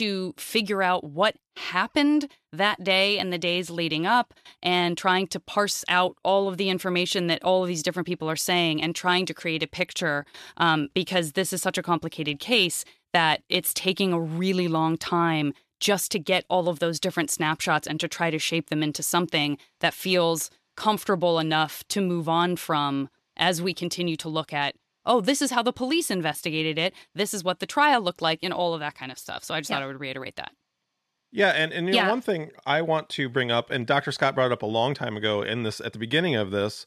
figure out what happened that day and the days leading up, and trying to parse out all of the information that all of these different people are saying and trying to create a picture um, because this is such a complicated case that it's taking a really long time just to get all of those different snapshots and to try to shape them into something that feels comfortable enough to move on from as we continue to look at oh this is how the police investigated it this is what the trial looked like and all of that kind of stuff so i just yeah. thought i would reiterate that yeah and, and you yeah. Know, one thing i want to bring up and dr scott brought it up a long time ago in this at the beginning of this